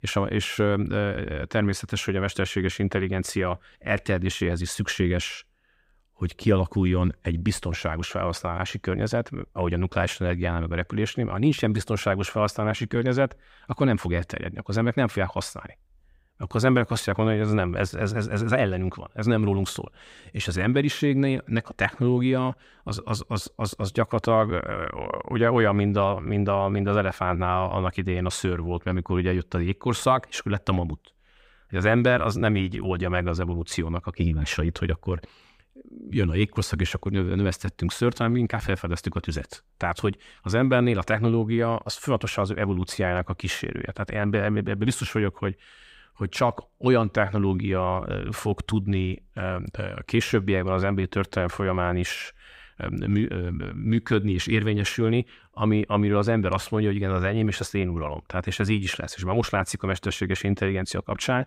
És, és, és természetes, hogy a mesterséges intelligencia elterjedéséhez is szükséges, hogy kialakuljon egy biztonságos felhasználási környezet, ahogy a nukleáris energiánál meg a repülésnél. Ha nincsen biztonságos felhasználási környezet, akkor nem fog elterjedni, akkor az emberek nem fogják használni akkor az emberek azt mondani, hogy ez, nem, ez, ez, ez, ez, ellenünk van, ez nem rólunk szól. És az emberiségnek a technológia, az, az, az, az, az, gyakorlatilag ugye olyan, mint, a, mint, a, mint, az elefántnál annak idején a szőr volt, mert amikor ugye jött a jégkorszak, és akkor lett a mamut. Hogy az ember az nem így oldja meg az evolúciónak a kihívásait, hogy akkor jön a jégkorszak, és akkor növesztettünk szört, hanem inkább felfedeztük a tüzet. Tehát, hogy az embernél a technológia, az folyamatosan az evolúciájának a kísérője. Tehát ember, ebben biztos vagyok, hogy hogy csak olyan technológia fog tudni a későbbiekben az emberi történelem folyamán is mű, működni és érvényesülni, ami, amiről az ember azt mondja, hogy igen, az enyém, és azt én uralom. Tehát, és ez így is lesz. És már most látszik a mesterséges intelligencia kapcsán,